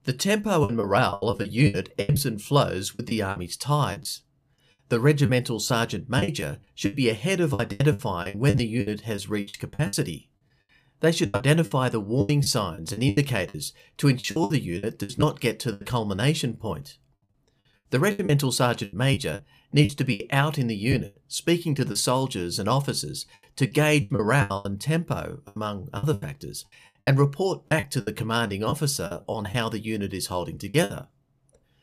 The tempo and morale of a unit ebbs and flows with the Army's tides. The Regimental Sergeant Major should be ahead of identifying when the unit has reached capacity. They should identify the warning signs and indicators to ensure the unit does not get to the culmination point. The Regimental Sergeant Major needs to be out in the unit speaking to the soldiers and officers to gauge morale and tempo, among other factors. And report back to the commanding officer on how the unit is holding together.